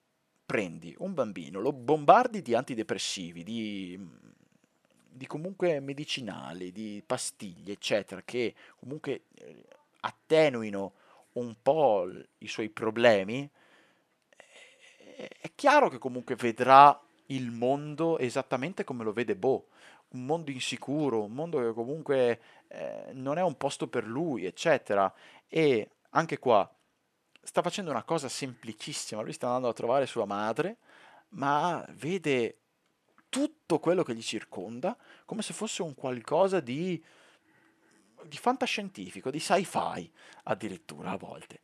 prendi un bambino, lo bombardi di antidepressivi, di, di comunque medicinali, di pastiglie, eccetera, che comunque attenuino un po' i suoi problemi, è chiaro che comunque vedrà il mondo esattamente come lo vede Boh un mondo insicuro, un mondo che comunque eh, non è un posto per lui, eccetera. E anche qua sta facendo una cosa semplicissima, lui sta andando a trovare sua madre, ma vede tutto quello che gli circonda come se fosse un qualcosa di, di fantascientifico, di sci-fi, addirittura a volte.